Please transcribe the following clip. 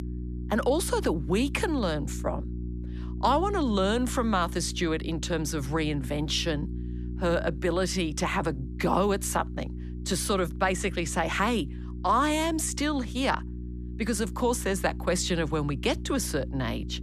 and also that we can learn from. I want to learn from Martha Stewart in terms of reinvention. Her ability to have a go at something, to sort of basically say, Hey, I am still here. Because, of course, there's that question of when we get to a certain age,